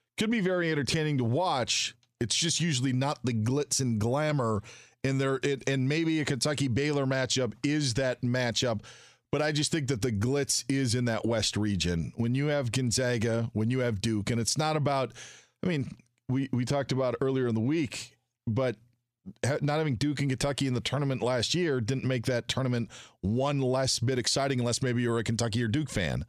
could be very entertaining to watch. It's just usually not the glitz and glamour. And, it, and maybe a Kentucky Baylor matchup is that matchup. But I just think that the glitz is in that West region. When you have Gonzaga, when you have Duke, and it's not about, I mean, we, we talked about earlier in the week, but not having Duke and Kentucky in the tournament last year didn't make that tournament one less bit exciting unless maybe you're a Kentucky or Duke fan.